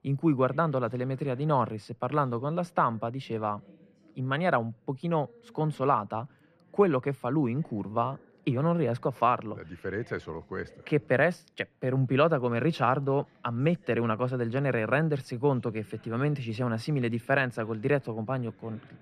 in cui guardando la telemetria di Norris e parlando con la stampa diceva in maniera un pochino sconsolata quello che fa lui in curva. Io non riesco a farlo. La differenza è solo questa. Che per, es- cioè, per un pilota come Ricciardo, ammettere una cosa del genere e rendersi conto che effettivamente ci sia una simile differenza col diretto compagno, con il